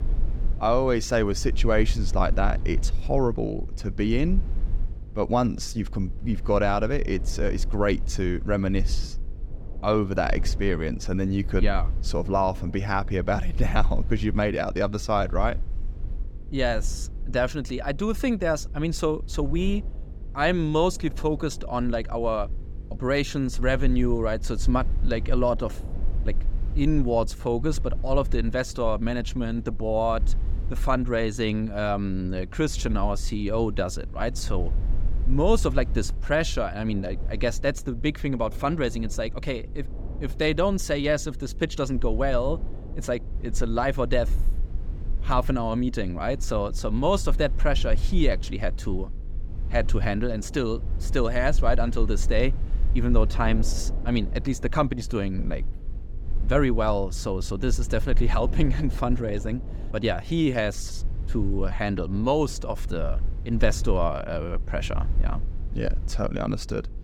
I always say with situations like that, it's horrible to be in, but once you've com- you've got out of it, it's uh, it's great to reminisce over that experience, and then you could yeah. sort of laugh and be happy about it now because you've made it out the other side, right? Yes, definitely. I do think there's. I mean, so so we. I'm mostly focused on like our operations revenue, right? So it's much like a lot of like inwards focus, but all of the investor management, the board, the fundraising, um, Christian, our CEO, does it right. So most of like this pressure. I mean, like, I guess that's the big thing about fundraising. It's like okay, if if they don't say yes, if this pitch doesn't go well, it's like it's a life or death half an hour meeting, right? So so most of that pressure he actually had to had to handle and still still has right until this day, even though times. I mean, at least the company's doing like. Very well. So, so this is definitely helping in fundraising. But yeah, he has to handle most of the investor uh, pressure. Yeah, yeah, totally understood.